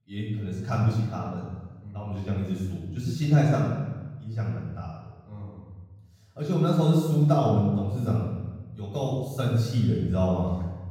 也可能是看不起他们，嗯嗯然后我们就这样一直输，就是心态上影响蛮大的。嗯。而且我们那时候是输到我们董事长有够生气的，你知道吗